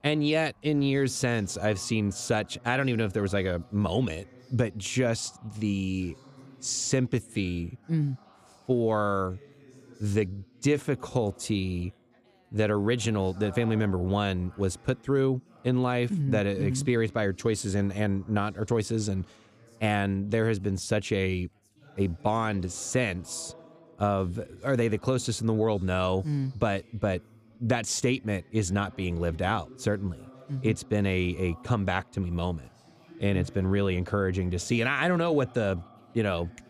and yet in years since, I've seen such. I don't even know if there was like a moment, but just the sympathy mm-hmm. for the difficulty that original that family member one was put through in life, mm-hmm. that it experienced mm-hmm. by her choices and and not her choices and and there has been such a a bond sense of are they the closest in the world no mm. but but that statement is not being lived out certainly mm-hmm. it's been a a come back to me moment and it's been really encouraging to see and i, I don't know what the you know